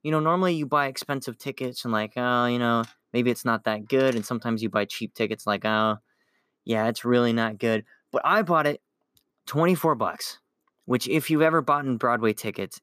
you know normally you buy expensive tickets and like oh you know maybe it's not that good and sometimes you buy cheap tickets like oh yeah it's really not good but i bought it 24 bucks which if you've ever bought in broadway tickets